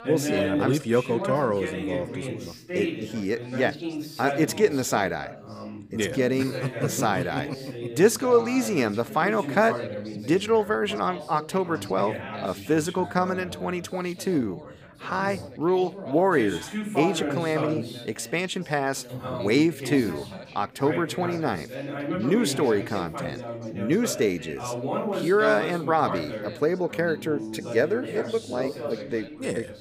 we'll see yeah, and i believe I'm... yoko taro is involved as well it he it, yeah uh, it's getting the side eye it's yeah. getting the side eye. Disco Elysium the final cut digital version on October 12th, a physical coming in 2022. High Rule Warriors Age of Calamity Expansion Pass Wave 2, October 29th, new story content, new stages, Pura and Robbie, a playable character together it looked like like they, yeah. they